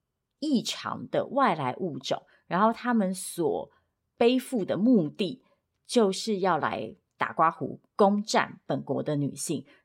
异常的外来物种，然后他们所背负的目的就是要来。打瓜胡攻占本国的女性